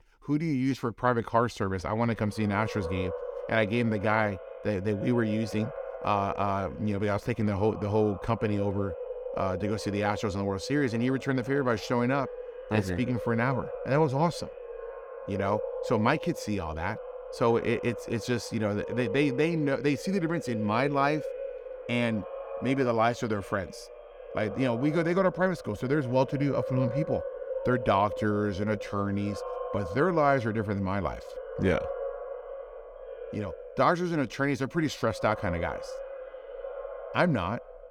Who do you use for private car service? I want to come see an Astros game. And I gave him the guy that, that we were using. Uh, uh, you know, but I was taking the whole the whole company over uh, to go see the Astros in the World Series and he returned the favor by showing up and mm-hmm. speaking for an hour. And that was awesome. You know? So my kids see all that. So it, it's it's just, you know, they, they they know they see the difference in my life and maybe the lives of their friends. Like, you know, we go they go to a private school, so there's well to do affluent people. They're doctors and attorneys but their lives are different than my life. Yeah. You know, doctors and attorneys are pretty stressed out kind of guys. I'm not.